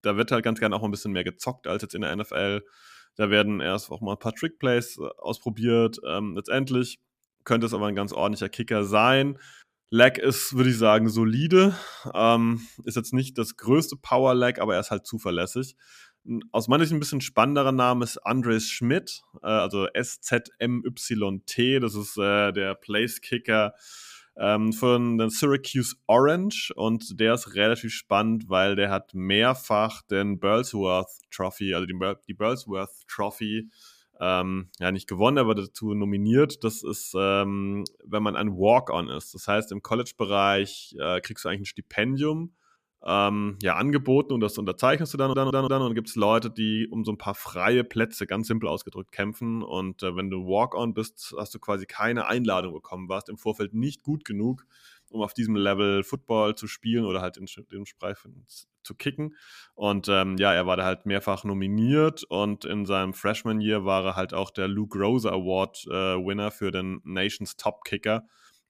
da wird halt ganz gerne auch ein bisschen mehr gezockt als jetzt in der NFL. Da werden erst auch mal ein paar Trick ausprobiert. Ähm, letztendlich könnte es aber ein ganz ordentlicher Kicker sein. Lack ist, würde ich sagen, solide. Ähm, ist jetzt nicht das größte Power Lack, aber er ist halt zuverlässig. Aus manchen ein bisschen spannenderer Name ist Andres Schmidt, äh, also SZMYT. Das ist äh, der Place Kicker von den Syracuse Orange und der ist relativ spannend, weil der hat mehrfach den Burlsworth Trophy, also die, Bur- die Burlsworth Trophy ähm, ja nicht gewonnen, aber dazu nominiert. Das ist, ähm, wenn man ein Walk-on ist, das heißt im College-Bereich äh, kriegst du eigentlich ein Stipendium. Ähm, ja, angeboten und das unterzeichnest du dann und dann gibt es Leute, die um so ein paar freie Plätze ganz simpel ausgedrückt kämpfen und äh, wenn du Walk-On bist, hast du quasi keine Einladung bekommen, warst im Vorfeld nicht gut genug, um auf diesem Level Football zu spielen oder halt in dem Spreif- zu kicken und ähm, ja, er war da halt mehrfach nominiert und in seinem Freshman-Year war er halt auch der Luke-Rose-Award-Winner äh, für den Nations-Top-Kicker